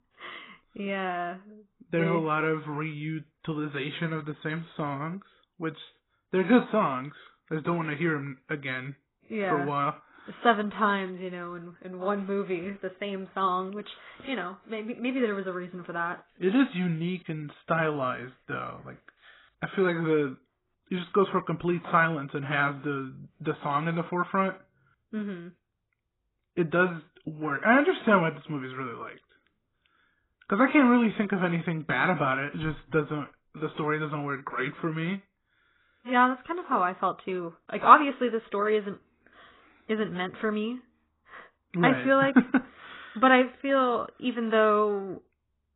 yeah. There's it, a lot of reutilization of the same songs, which they're good songs. I just don't want to hear them again yeah. for a while. Seven times, you know, in in one movie, the same song. Which, you know, maybe maybe there was a reason for that. It is unique and stylized, though. Like, I feel like the it just goes for complete silence and has the the song in the forefront. Mm-hmm. It does work. I understand why this movie is really liked, because I can't really think of anything bad about it. It just doesn't. The story doesn't work great for me. Yeah, that's kind of how I felt too. Like, obviously, the story isn't isn't meant for me. right. I feel like but I feel even though